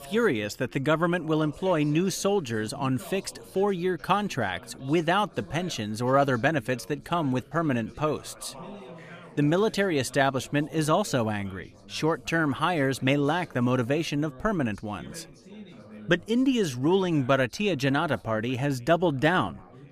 furious that the government will employ new soldiers on fixed four-year contracts without the pensions or other benefits that come with permanent posts. The military establishment is also angry. Short term hires may lack the motivation of permanent ones. But India's ruling Bharatiya Janata Party has doubled down,